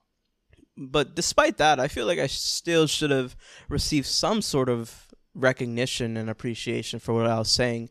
but despite that I feel like I still should have received some sort of recognition and appreciation for what I was saying